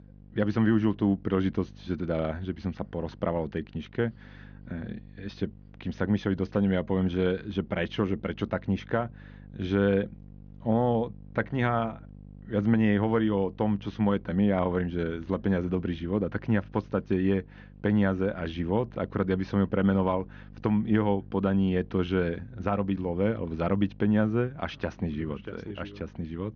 ja by som využil tú príležitosť, že, teda, že by som sa porozprával o tej knižke. Ešte kým sa k Mišovi dostanem, ja poviem, že, že prečo, že prečo tá knižka. Že o, tá kniha viac menej hovorí o tom, čo sú moje témy. Ja hovorím, že zle peniaze, dobrý život. A tá kniha v podstate je peniaze a život. Akurát ja by som ju premenoval. V tom jeho podaní je to, že zarobiť love, alebo zarobiť peniaze a šťastný život. Šťastný je, život. A šťastný